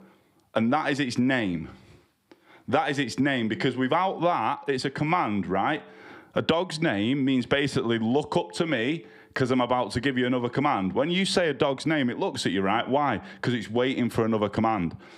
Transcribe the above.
and that is its name. That is its name, because without that, it's a command, right? A dog's name means basically look up to me because I'm about to give you another command. When you say a dog's name, it looks at you, right? Why? Because it's waiting for another command.